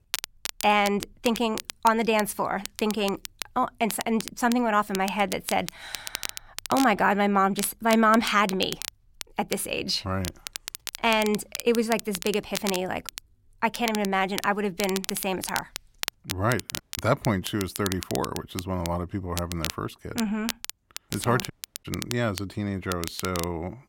and thinking on the dance floor, thinking, oh, and, and something went off in my head that said, Oh my God, my mom just, my mom had me at this age. Right. And it was like this big epiphany. Like, I can't even imagine I would have been the same as her. Right, and at that point she was thirty-four, which is when a lot of people are having their first kid. Mm-hmm. It's so. hard to imagine. Yeah, as a teenager, I was so